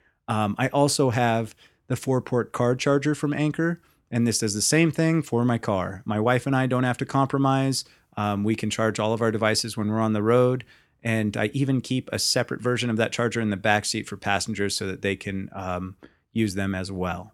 I also have the four port car charger from Anchor. And this does the same thing for my car. My wife and I don't have to compromise. Um, we can charge all of our devices when we're on the road. And I even keep a separate version of that charger in the back seat for passengers so that they can um, use them as well.